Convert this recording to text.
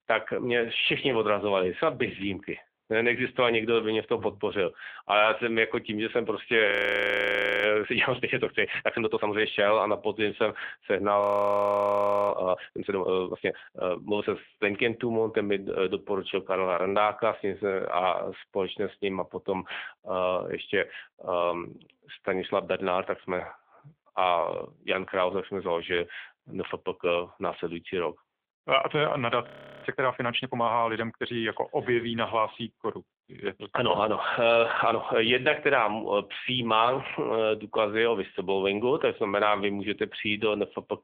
tak mě všichni odrazovali, jsem bez výjimky neexistoval někdo, kdo by mě v tom podpořil. A já jsem jako tím, že jsem prostě si dělal stejně, co chci, tak jsem do toho samozřejmě šel a na podzim jsem sehnal a uh, jsem se uh, vlastně uh, mluvil se s Tenkem Tumon, ten mi doporučil Karla Randáka s ním jsem, a společně s ním a potom uh, ještě um, Stanislav Bernard, tak jsme a Jan Kraus, tak jsme založili na FPK následující rok. A to je nadace, která finančně pomáhá lidem, kteří jako objeví, nahlásí korupci. Ano, ano, ano, Jedna, která přijímá důkazy o whistleblowingu, tak znamená, vy můžete přijít do